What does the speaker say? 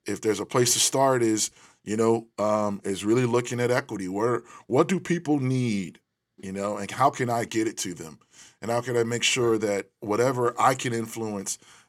if there's a place to start is you know um, is really looking at equity where what, what do people need you know and how can i get it to them and how can i make sure that whatever i can influence